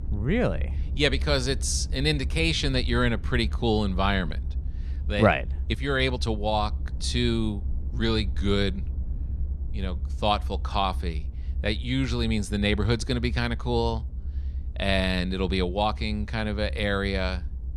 Really? Yeah, because it's an indication that you're in a pretty cool environment. That right. If you're able to walk to really good, you know, thoughtful coffee, that usually means the neighborhood's going to be kind of cool, and it'll be a walking kind of a area,